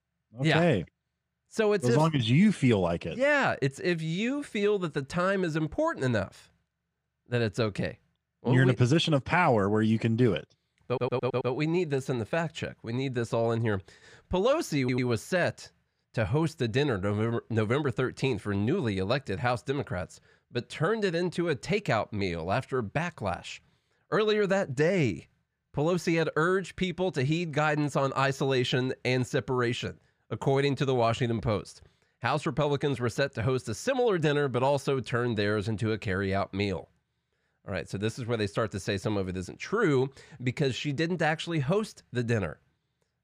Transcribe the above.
Yeah. So it's as if, long as you feel like it. Yeah. It's if you feel that the time is important enough that it's okay. Well, You're in we, a position of power where you can do it. But we need this in the fact check. We need this all in here. Pelosi was set. To host a dinner November, November 13th for newly elected House Democrats, but turned it into a takeout meal after a backlash. Earlier that day, Pelosi had urged people to heed guidance on isolation and separation, according to the Washington Post. House Republicans were set to host a similar dinner, but also turned theirs into a carryout meal. All right, so this is where they start to say some of it isn't true because she didn't actually host the dinner.